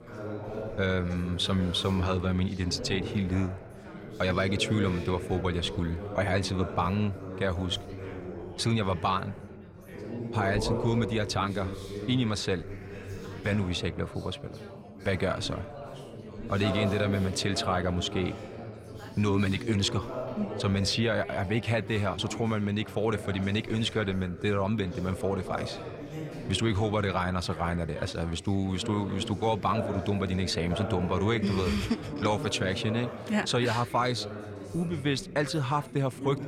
Øhm, som, som havde været min identitet helt livet, og jeg var ikke i tvivl om, at det var fodbold, jeg skulle. Og jeg har altid været bange, kan jeg huske. Siden jeg var barn har jeg altid gået med de her tanker ind i mig selv. Hvad nu hvis jeg ikke bliver fodboldspiller? Hvad gør jeg så? Og det er igen det der med, at man tiltrækker måske noget, man ikke ønsker. Så man siger, jeg vil ikke have det her, så tror man, at man ikke får det, fordi man ikke ønsker det, men det er det omvendt, man får det faktisk. Hvis du ikke håber at det regner, så regner det. Altså hvis du hvis du hvis du går bange, bank for du dumper din eksamen, så dumper du ikke, du ved, lov for attraction, ikke? Ja. Så jeg har faktisk ubevidst altid haft det her frygt